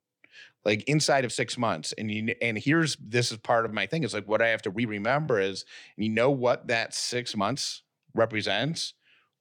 Like inside of six months. And you, and here's this is part of my thing is like what I have to re-remember is and you know what that six months represents